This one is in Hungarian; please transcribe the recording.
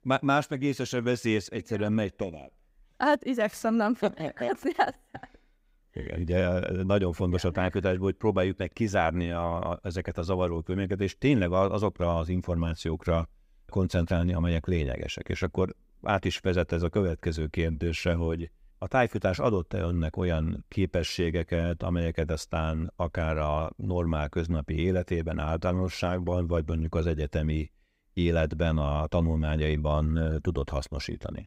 más meg észre sem veszély, veszélyes egyszerűen megy tovább. Hát izegszom, nem fogok Igen, ugye nagyon fontos a tájfütásból, hogy próbáljuk meg kizárni a, a, ezeket a zavarókörményeket, és tényleg azokra az információkra koncentrálni, amelyek lényegesek. És akkor át is vezet ez a következő kérdésre, hogy a tájfütás adott-e önnek olyan képességeket, amelyeket aztán akár a normál köznapi életében, általánosságban, vagy mondjuk az egyetemi életben, a tanulmányaiban tudod hasznosítani?